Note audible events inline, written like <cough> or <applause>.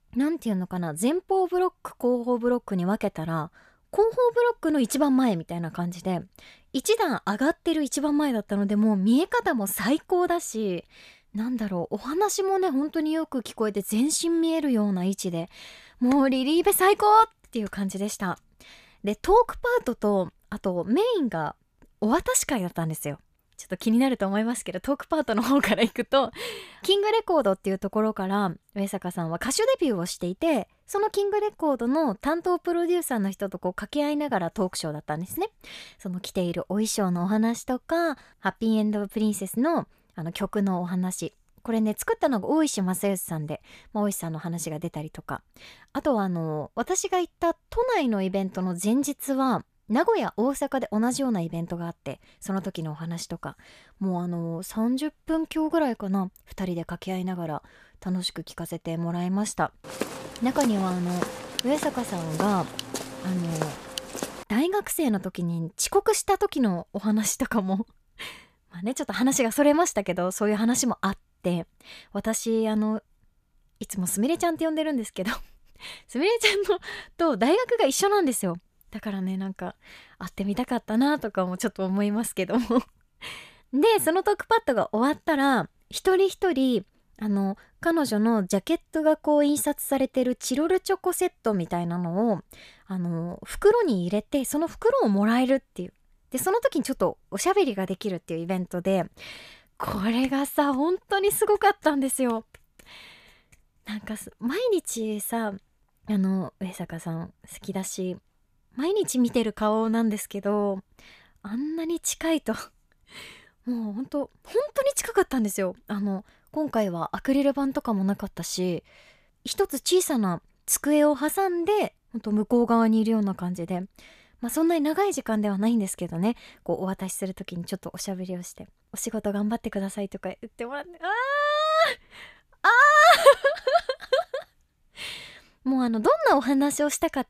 なんていうのかな、前方ブロック後方ブロックに分けたら、後方ブロックの一番前みたいな感じで、一段上がってる一番前だったので、もう見え方も最高だし、なんだろう、お話もね、本当によく聞こえて全身見えるような位置で、もうリリーベ最高っていう感じでした。で、トークパートと、あと、メインがお渡し会だったんですよ。ちょっと気になると思いますけど、トークパートの方から行くと、<laughs> キングレコードっていうところから、上坂さんは歌手デビューをしていて、そのキングレコードの担当プロデューサーの人とこう掛け合いながらトークショーだったんですね。その着ているお衣装のお話とか、ハッピーエンドプリンセスの,あの曲のお話。これね、作ったのが大石正義さんで、まあ、大石さんの話が出たりとか。あとは、あの、私が行った都内のイベントの前日は、名古屋大阪で同じようなイベントがあってその時のお話とかもうあの30分強ぐらいかな2人で掛け合いながら楽しく聞かせてもらいました中にはあの上坂さんがあの大学生の時に遅刻した時のお話とかも <laughs> まあねちょっと話がそれましたけどそういう話もあって私あのいつもすみれちゃんって呼んでるんですけど <laughs> すみれちゃんと大学が一緒なんですよだからね、なんか会ってみたかったなとかもちょっと思いますけども <laughs> で。でそのトークパッドが終わったら一人一人あの彼女のジャケットがこう印刷されてるチロルチョコセットみたいなのをあの袋に入れてその袋をもらえるっていうで、その時にちょっとおしゃべりができるっていうイベントでこれがさ本当にすごかったんですよ。なんか毎日さあの上坂さん好きだし。毎日見てる顔なんですけど、あんなに近いと、もう本当、本当に近かったんですよ。あの、今回はアクリル板とかもなかったし、一つ小さな机を挟んで、本当向こう側にいるような感じで、まあそんなに長い時間ではないんですけどね、こうお渡しするときにちょっとおしゃべりをして、お仕事頑張ってくださいとか言ってもらって、ああああ <laughs> もうあの、どんなお話をしたか